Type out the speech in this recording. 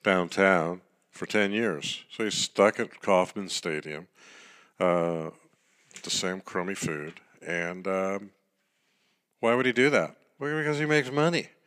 downtown for ten years, so he's stuck at Kaufman Stadium, uh, with the same crummy food. And um, why would he do that? Well, because he makes money.